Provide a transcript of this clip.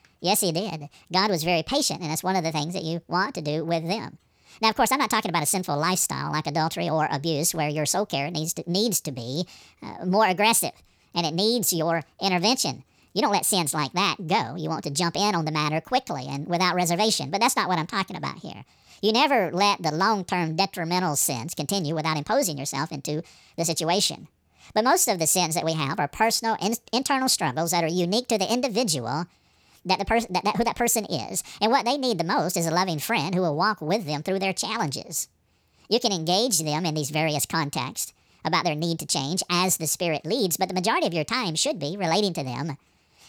Yes, he did. God was very patient and that's one of the things that you want to do with them. Now, of course, I'm not talking about a sinful lifestyle like adultery or abuse where your soul care needs to needs to be uh, more aggressive and it needs your Intervention. You don't let sins like that go. You want to jump in on the matter quickly and without reservation. But that's not what I'm talking about here. You never let the long term detrimental sins continue without imposing yourself into the situation. But most of the sins that we have are personal and internal struggles that are unique to the individual. That, the pers- that, that who that person is and what they need the most is a loving friend who will walk with them through their challenges you can engage them in these various contexts about their need to change as the spirit leads but the majority of your time should be relating to them